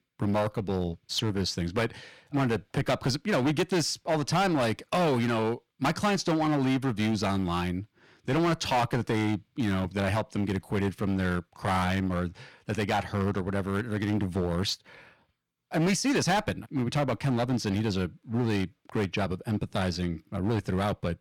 remarkable service things but I wanted to pick up because you know we get this all the time like oh you know my clients don't want to leave reviews online. They don't want to talk that they, you know, that I helped them get acquitted from their crime, or that they got hurt, or whatever. They're getting divorced, and we see this happen. I mean, we talk about Ken Levinson, he does a really great job of empathizing, uh, really throughout. But